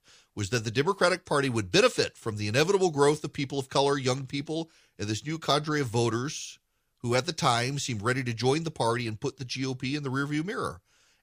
was that the democratic party would benefit from the inevitable growth of people of color, young people, and this new cadre of voters who at the time seemed ready to join the party and put the gop in the rearview mirror.